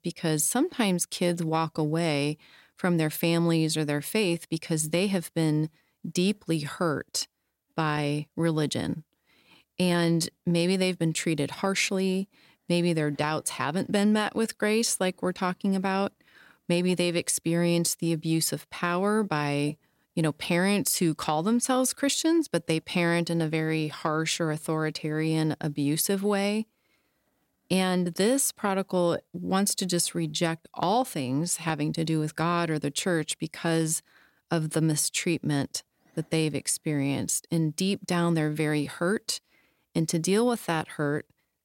because sometimes kids walk away from their families or their faith because they have been deeply hurt by religion and maybe they've been treated harshly maybe their doubts haven't been met with grace like we're talking about maybe they've experienced the abuse of power by you know parents who call themselves Christians but they parent in a very harsh or authoritarian abusive way and this prodigal wants to just reject all things having to do with God or the church because of the mistreatment that they've experienced. And deep down, they're very hurt. And to deal with that hurt,